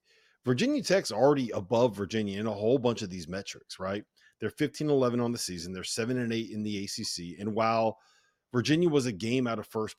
Virginia Tech's already above Virginia in a whole bunch of these metrics, right? They're 15 11 on the season, they're 7 and 8 in the ACC. And while Virginia was a game out of first